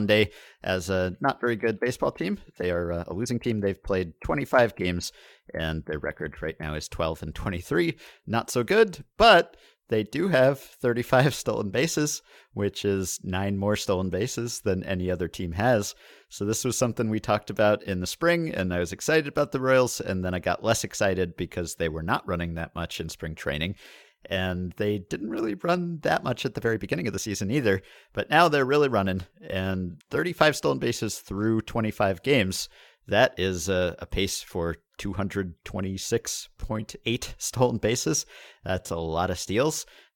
as a not very good baseball team. They are uh, a losing team. They've played 25 games and their record right now is 12 and 23, not so good, but they do have 35 stolen bases, which is nine more stolen bases than any other team has. So, this was something we talked about in the spring, and I was excited about the Royals, and then I got less excited because they were not running that much in spring training. And they didn't really run that much at the very beginning of the season either, but now they're really running, and 35 stolen bases through 25 games. That is a, a pace for 226.8 stolen bases. That's a lot of steals.